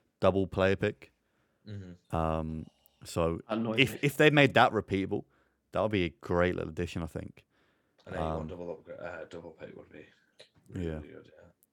double player pick. Mm-hmm. Um So Annoying. if if they made that repeatable, that would be a great little addition, I think. An um, one double, upgrade, uh, double pay would be, really yeah. Good,